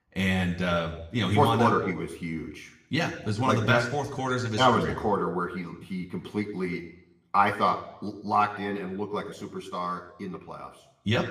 and uh, you know he quarter up, He was huge. Yeah, it was one like of the that, best fourth quarters of his. career. That was career. the quarter where he he completely, I thought, locked in and looked like a superstar in the playoffs yep